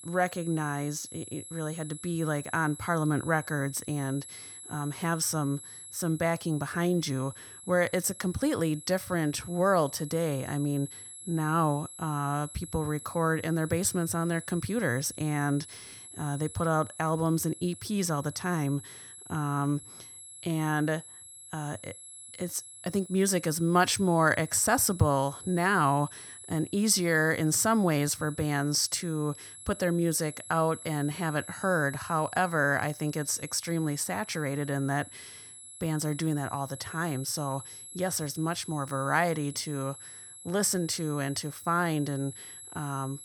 Recognize, it really had to be like on Parliament records and um, have some some backing behind you. Where it's a completely different world today. I mean, now uh, people record in their basements on their computers and uh, they put out albums and EPs all the time, um, and. Uh, it, it's, I think music is much more accessible now and easier in some ways for bands to put their music out and have it heard. However, I think it's extremely saturated in that bands are doing that all the time. So yes, there's much more variety to listen to and to find and, um,